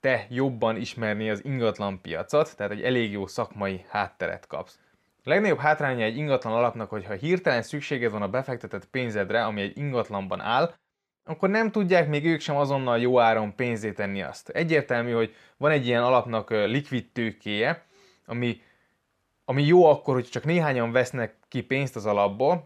te jobban ismerni az ingatlan piacot, tehát egy elég jó szakmai hátteret kapsz. A legnagyobb hátránya egy ingatlan alapnak, ha hirtelen szükséged van a befektetett pénzedre, ami egy ingatlanban áll, akkor nem tudják még ők sem azonnal jó áron pénzét tenni azt. Egyértelmű, hogy van egy ilyen alapnak likvid tőkéje, ami, ami, jó akkor, hogy csak néhányan vesznek ki pénzt az alapból,